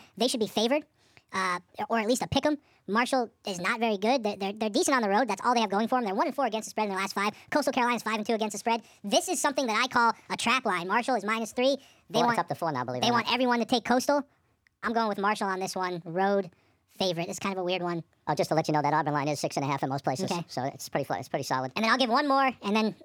They should be favored, uh, or at least a pick them, Marshall. Is not very good. They're, they're they're decent on the road. That's all they have going for them. They're one and four against the spread in their last five. Coastal carolina's five and two against the spread. This is something that I call a trap line. Marshall is minus three. They four, want up to four now. Believe it they or not. want everyone to take Coastal. I'm going with Marshall on this one. Road favorite. It's kind of a weird one oh just to let you know that auburn line is six and a half in most places okay. so it's pretty fl- it's pretty solid and then i'll give one more and then